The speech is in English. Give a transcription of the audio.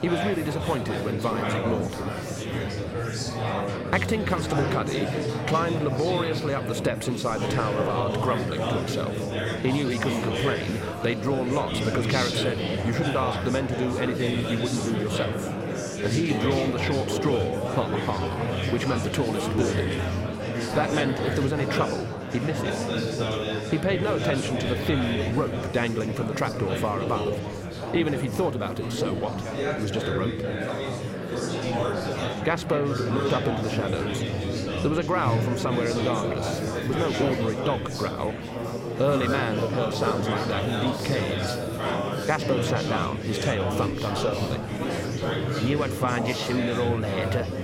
He was really disappointed when Vimes ignored him. Acting constable Cuddy climbed laboriously up the steps inside the Tower of Art grumbling to himself. He knew he couldn't complain. They'd drawn lots because Carrot said you shouldn't ask the men to do anything you wouldn't do yourself. And he'd drawn the short straw, ha ha, which meant the tallest building. That meant if there was any trouble, he'd miss it. He paid no attention to the thin rope dangling from the trapdoor far above, even if he'd thought about it. So what? It was just a rope. Gaspode looked up into the shadows. There was a growl from somewhere in the darkness. It was no ordinary dog growl. Early man had heard sounds like that in deep caves. Gaspode sat down, his tail thumped uncertainly. Knew I'd find you sooner or later,